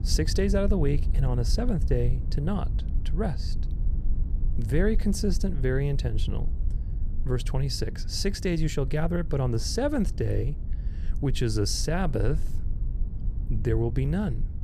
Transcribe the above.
six days out of the week, and on a seventh day to not, to rest. Very consistent, very intentional. Verse 26 Six days you shall gather it, but on the seventh day, which is a Sabbath, there will be none.